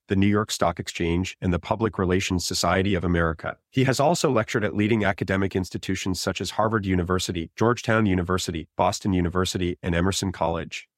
the new york stock exchange, and the public relations society of america. he has also lectured at leading academic institutions such as harvard university, georgetown university, boston university, and emerson college.